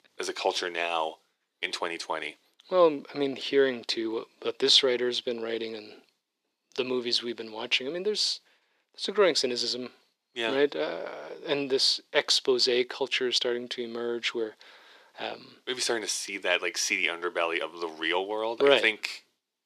as a culture now in 2020 well i mean hearing too what, what this writer has been writing and the movies we've been watching i mean there's there's a growing cynicism yeah. right uh, and this expose culture is starting to emerge where um, maybe starting to see that like see the underbelly of the real world i right. think